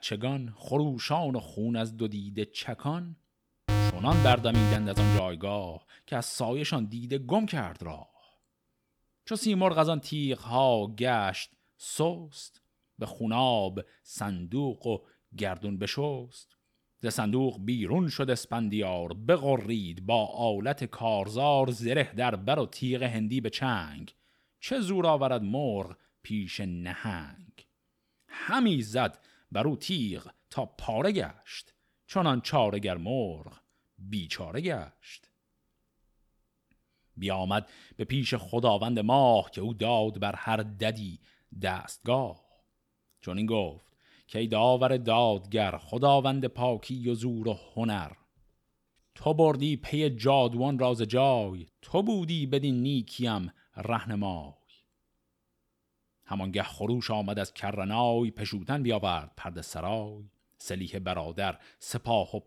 خروشان و خون از دو دیده چکان چونان بردمیدند از آن جایگاه که از سایشان دیده گم کرد را چو سی مرغ از آن تیغ ها گشت سوست به خوناب صندوق و گردون بشست ز صندوق بیرون شد اسپندیار بغرید با آلت کارزار زره در بر و تیغ هندی به چنگ چه زور آورد مرغ پیش نهنگ همی زد بر او تیغ تا پاره گشت چنان چارگر مرغ بیچاره گشت بیامد به پیش خداوند ماه که او داد بر هر ددی دستگاه چون این گفت که داور دادگر خداوند پاکی و زور و هنر تو بردی پی جادوان راز جای تو بودی بدین نیکیم هم رهنمای همانگه خروش آمد از کرنای پشوتن بیاورد پرد سرای سلیه برادر سپاه و